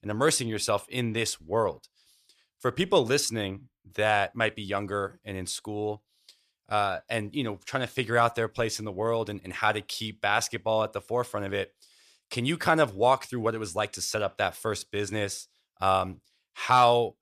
and immersing yourself in this world for people listening that might be younger and in school uh, and you know trying to figure out their place in the world and, and how to keep basketball at the forefront of it can you kind of walk through what it was like to set up that first business um, how